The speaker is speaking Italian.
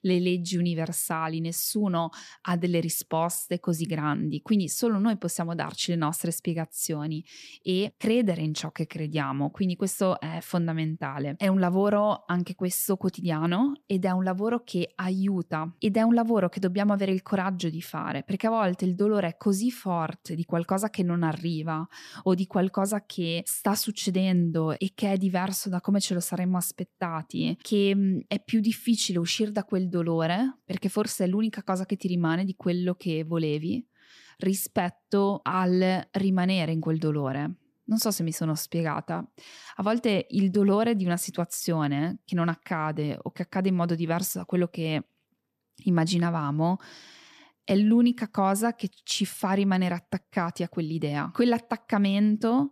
le leggi universali, nessuno ha delle risposte così grandi, quindi solo noi possiamo darci le nostre spiegazioni e credere in ciò che crediamo quindi questo è fondamentale, è un un lavoro anche questo quotidiano ed è un lavoro che aiuta ed è un lavoro che dobbiamo avere il coraggio di fare, perché a volte il dolore è così forte di qualcosa che non arriva o di qualcosa che sta succedendo e che è diverso da come ce lo saremmo aspettati, che è più difficile uscire da quel dolore perché forse è l'unica cosa che ti rimane di quello che volevi rispetto al rimanere in quel dolore. Non so se mi sono spiegata, a volte il dolore di una situazione che non accade o che accade in modo diverso da quello che immaginavamo è l'unica cosa che ci fa rimanere attaccati a quell'idea, quell'attaccamento,